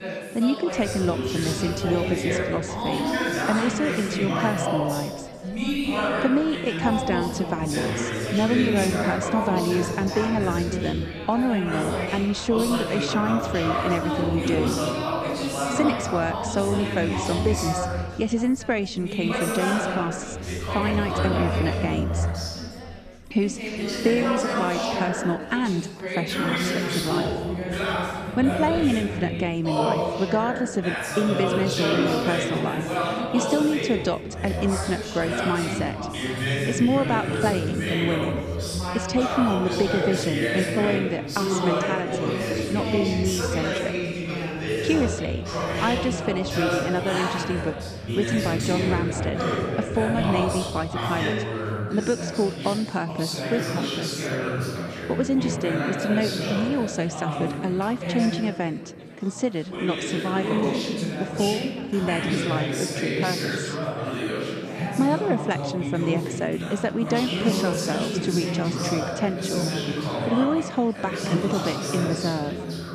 then you can take a lot from this into your business philosophy and also into your personal lives. For me, it comes down to values knowing your own personal values and being aligned to them, honouring them, and ensuring that they shine through in everything you do. Cynic's work solely focused on business, yet his inspiration came from James Cast's Finite and Infinite Games whose theories apply to personal and professional aspects of life when playing an infinite game in life regardless of an in business or in your personal life you still need to adopt an infinite growth mindset it's more about playing than winning it's taking on the bigger vision employing the us mentality not being me centric curiously i've just finished reading another interesting book written by john ramsden a former navy fighter pilot and the book's called On Purpose with Purpose. What was interesting was to note that he also suffered a life changing event considered not survivable before he led his life of true purpose. My other reflection from the episode is that we don't push ourselves to reach our true potential, that we always hold back a little bit in reserve.